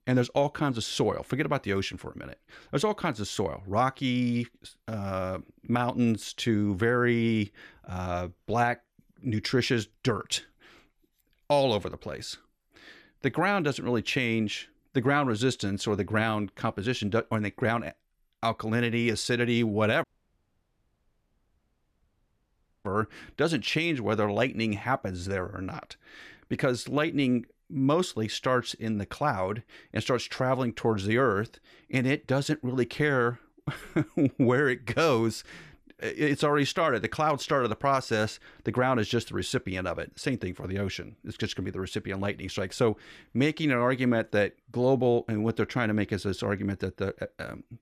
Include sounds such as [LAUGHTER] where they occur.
and there's all kinds of soil. Forget about the ocean for a minute. There's all kinds of soil, rocky uh, mountains to very uh, black, nutritious dirt all over the place. The ground doesn't really change. The ground resistance or the ground composition or the ground alkalinity, acidity, whatever, doesn't change whether lightning happens there or not. Because lightning. Mostly starts in the cloud and starts traveling towards the earth, and it doesn't really care [LAUGHS] where it goes. It's already started. The cloud started the process. The ground is just the recipient of it. Same thing for the ocean. It's just going to be the recipient of lightning strikes. So, making an argument that global and what they're trying to make is this argument that the